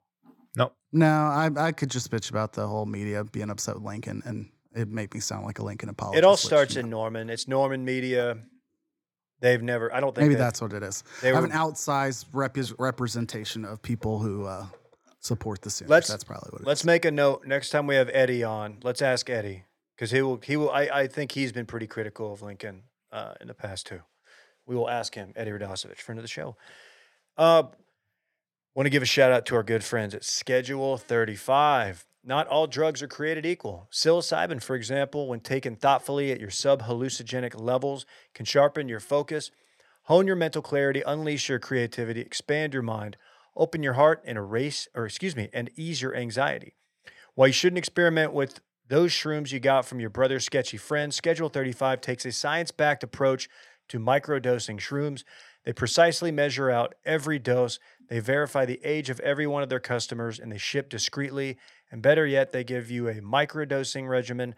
Nope. No, I I could just bitch about the whole media being upset with Lincoln and. It make me sound like a Lincoln apologist. It all starts switch, in know. Norman. It's Norman Media. They've never. I don't think. Maybe that's what it is. They were, have an outsized rep- representation of people who uh, support the suit. That's probably what. it Let's is. make a note next time we have Eddie on. Let's ask Eddie because he will. He will. I, I. think he's been pretty critical of Lincoln uh, in the past too. We will ask him. Eddie Radosovich, friend of the show. Uh, want to give a shout out to our good friends at Schedule Thirty Five. Not all drugs are created equal. Psilocybin, for example, when taken thoughtfully at your sub-hallucinogenic levels, can sharpen your focus, hone your mental clarity, unleash your creativity, expand your mind, open your heart and erase or excuse me, and ease your anxiety. While you shouldn't experiment with those shrooms you got from your brother's sketchy friend, Schedule 35 takes a science-backed approach to microdosing shrooms. They precisely measure out every dose they verify the age of every one of their customers and they ship discreetly. And better yet, they give you a microdosing regimen